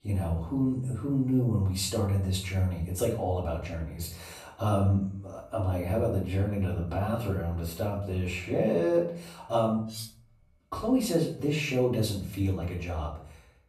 you know. Who who knew when we started this journey? It's like all about journeys. Um, I'm like, how about the journey to the bathroom to stop this shit? Um, Chloe says this show doesn't feel like a job.